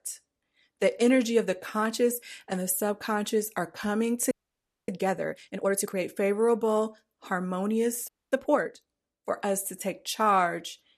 The energy of the conscious and the subconscious are coming together in order to create favorable, harmonious support for us to take charge